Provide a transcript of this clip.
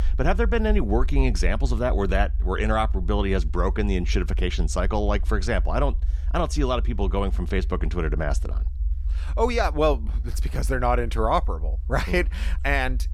But have there been any working examples of that where that where interoperability has broken the entitification cycle? Like for example, I don't I don't see a lot of people going from Facebook and Twitter to Mastodon. Oh yeah, well it's because they're not interoperable, right? Mm-hmm. And